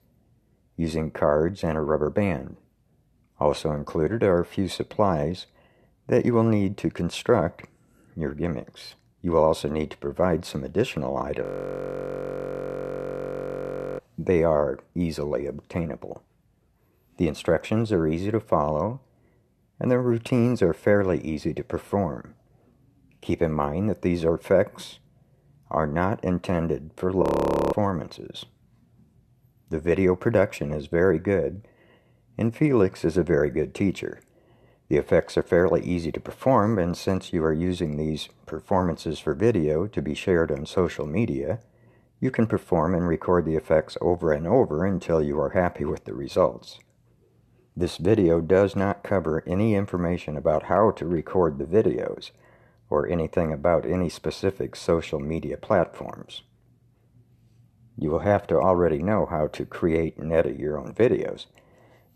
using cards and a rubber band. Also included are a few supplies that you will need to construct your gimmicks. You will also need to provide some additional items they are easily obtainable. The instructions are easy to follow, and the routines are fairly easy to perform. Keep in mind that these effects are not intended for live performances. The video production is very good. And Felix is a very good teacher. The effects are fairly easy to perform, and since you are using these performances for video to be shared on social media, you can perform and record the effects over and over until you are happy with the results. This video does not cover any information about how to record the videos or anything about any specific social media platforms. You will have to already know how to create and edit your own videos.